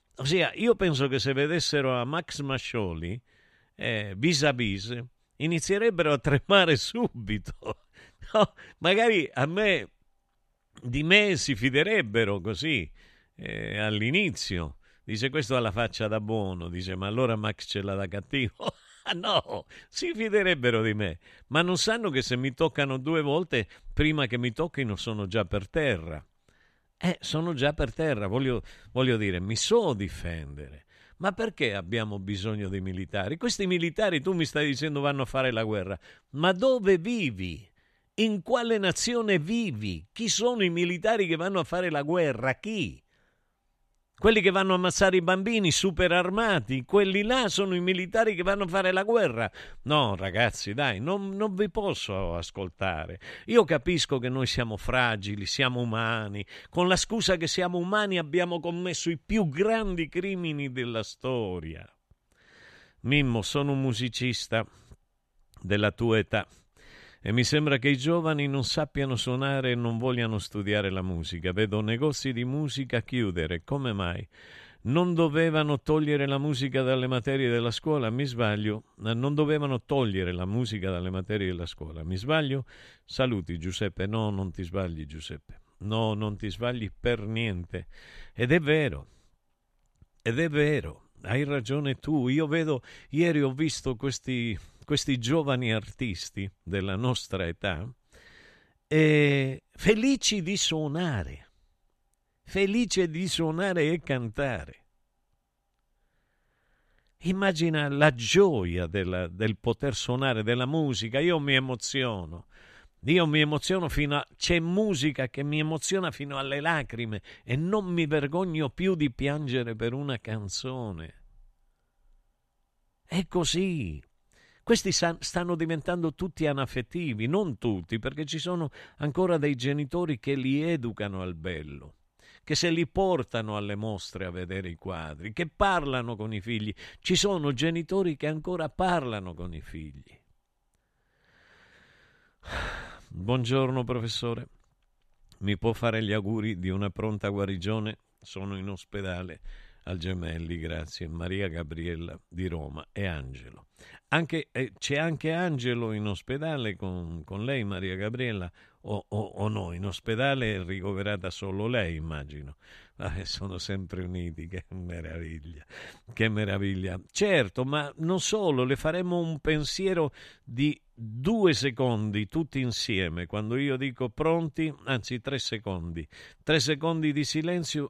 ossia io penso che se vedessero a Max Mascioli, eh, vis-à-vis, inizierebbero a tremare subito. no? Magari a me. Di me si fiderebbero così eh, all'inizio. Dice questo alla faccia da buono, dice ma allora Max ce l'ha da cattivo. no, si fiderebbero di me. Ma non sanno che se mi toccano due volte prima che mi tocchi sono già per terra. Eh, sono già per terra, voglio, voglio dire, mi so difendere. Ma perché abbiamo bisogno dei militari? Questi militari, tu mi stai dicendo, vanno a fare la guerra. Ma dove vivi? In quale nazione vivi? Chi sono i militari che vanno a fare la guerra? Chi? Quelli che vanno a ammazzare i bambini super armati. Quelli là sono i militari che vanno a fare la guerra. No, ragazzi, dai, non, non vi posso ascoltare. Io capisco che noi siamo fragili, siamo umani. Con la scusa che siamo umani abbiamo commesso i più grandi crimini della storia. Mimmo, sono un musicista della tua età. E mi sembra che i giovani non sappiano suonare e non vogliano studiare la musica. Vedo negozi di musica a chiudere. Come mai? Non dovevano togliere la musica dalle materie della scuola. Mi sbaglio? Non dovevano togliere la musica dalle materie della scuola. Mi sbaglio? Saluti Giuseppe. No, non ti sbagli Giuseppe. No, non ti sbagli per niente. Ed è vero. Ed è vero. Hai ragione tu, io vedo ieri, ho visto questi, questi giovani artisti della nostra età eh, felici di suonare, felici di suonare e cantare. Immagina la gioia della, del poter suonare della musica, io mi emoziono. Dio mi emoziono fino a c'è musica che mi emoziona fino alle lacrime e non mi vergogno più di piangere per una canzone. È così. Questi stanno diventando tutti anaffettivi, non tutti, perché ci sono ancora dei genitori che li educano al bello, che se li portano alle mostre a vedere i quadri, che parlano con i figli, ci sono genitori che ancora parlano con i figli. Buongiorno professore, mi può fare gli auguri di una pronta guarigione? Sono in ospedale al gemelli, grazie, Maria Gabriella di Roma e Angelo. Anche, eh, c'è anche Angelo in ospedale con, con lei, Maria Gabriella, o, o, o no, in ospedale è ricoverata solo lei, immagino. Eh, sono sempre uniti, che meraviglia, che meraviglia. Certo, ma non solo, le faremo un pensiero di... Due secondi, tutti insieme, quando io dico pronti, anzi tre secondi, tre secondi di silenzio